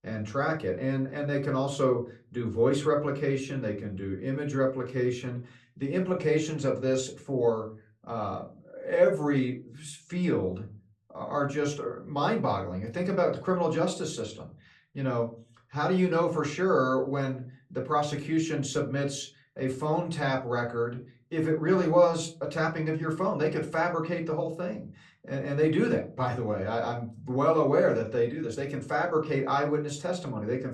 And track it, and and they can also do voice replication. They can do image replication. The implications of this for uh, every field are just mind-boggling. Think about the criminal justice system. You know, how do you know for sure when the prosecution submits a phone tap record? if it really was a tapping of your phone they could fabricate the whole thing and, and they do that by the way I, i'm well aware that they do this they can fabricate eyewitness testimony they can